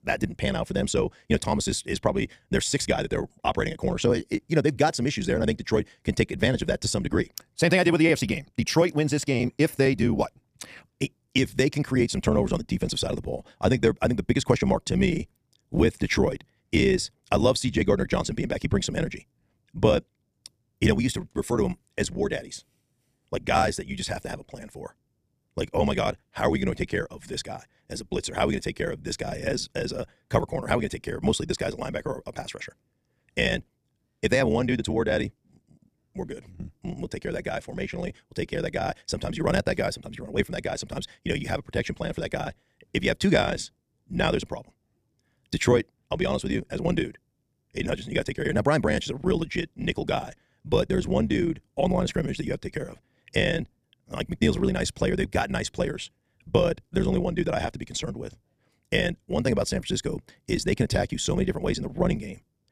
that didn't pan out for them. So you know, Thomas is is probably their sixth guy that they're operating at corner. So it, it, you know, they've got some issues there, and I think Detroit can take advantage of that to some degree. Same thing I did with the AFC game. Detroit wins this game if they do what? if they can create some turnovers on the defensive side of the ball, I think they're I think the biggest question mark to me with Detroit is I love CJ Gardner Johnson being back. he brings some energy. but you know we used to refer to him as war daddies, like guys that you just have to have a plan for like oh my god how are we going to take care of this guy as a blitzer how are we going to take care of this guy as as a cover corner how are we going to take care of mostly this guy's a linebacker or a pass rusher and if they have one dude that's a war daddy we're good mm-hmm. we'll take care of that guy formationally we'll take care of that guy sometimes you run at that guy sometimes you run away from that guy sometimes you know you have a protection plan for that guy if you have two guys, now there's a problem. Detroit, I'll be honest with you, as one dude, Aiden Hutchinson, you got to take care of. Him. Now Brian Branch is a real legit nickel guy, but there's one dude on the line of scrimmage that you have to take care of, and like McNeil's a really nice player. They've got nice players, but there's only one dude that I have to be concerned with, and. One thing about San Francisco is they can attack you so many different ways in the running game